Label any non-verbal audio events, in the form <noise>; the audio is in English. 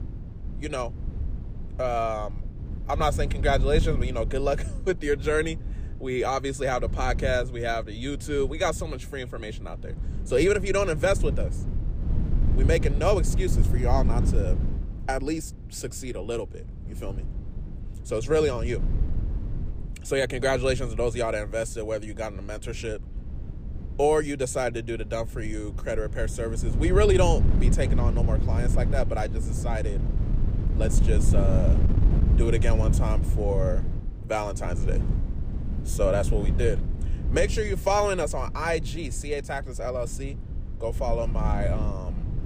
you know um, I'm not saying congratulations, but you know good luck <laughs> with your journey. We obviously have the podcast, we have the YouTube we got so much free information out there, so even if you don't invest with us, we're making no excuses for you all not to at least succeed a little bit. You feel me, so it's really on you, so yeah, congratulations to those of y'all that invested, whether you got in the mentorship. Or you decided to do the done-for-you credit repair services. We really don't be taking on no more clients like that, but I just decided let's just uh do it again one time for Valentine's Day. So that's what we did. Make sure you're following us on IG, CA Tactics LLC. Go follow my um